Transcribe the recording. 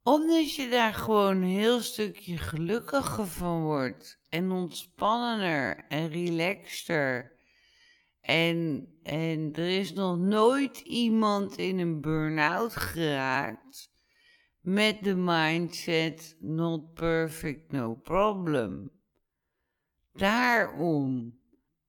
omdat je daar gewoon een heel stukje gelukkiger van wordt en ontspannener en relaxter. En, en er is nog nooit iemand in een burn-out geraakt met de mindset not perfect, no problem. Daarom